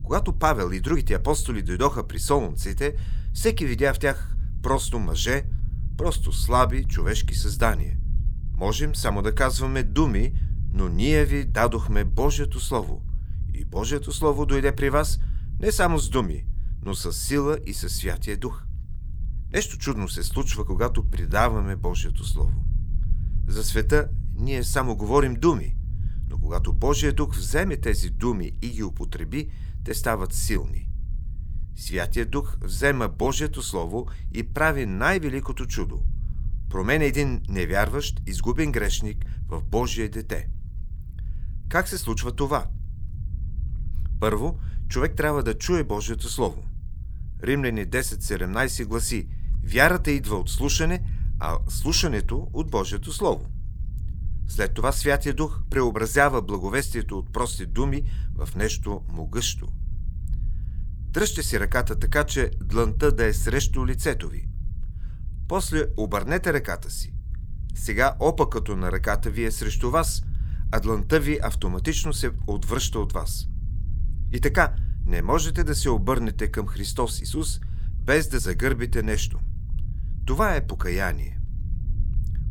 Когато Павел и другите апостоли дойдоха при солнците, всеки видя в тях просто мъже, просто слаби човешки създания. Можем само да казваме думи, но ние ви дадохме Божието Слово. И Божието Слово дойде при вас не само с думи, но с сила и със Святия Дух. Нещо чудно се случва, когато придаваме Божието Слово. За света ние само говорим думи, но когато Божия Дух вземе тези думи и ги употреби, те стават силни. Святия Дух взема Божието Слово и прави най-великото чудо. Променя е един невярващ, изгубен грешник в Божие дете. Как се случва това? Първо, човек трябва да чуе Божието Слово. Римляни 10:17 гласи. Вярата идва от слушане, а слушането от Божието Слово. След това Святия Дух преобразява благовестието от прости думи в нещо могъщо. Дръжте си ръката така, че длънта да е срещу лицето ви. После обърнете ръката си. Сега опакато на ръката ви е срещу вас, а длънта ви автоматично се отвръща от вас. И така, не можете да се обърнете към Христос Исус, без да загърбите нещо. Това е покаяние.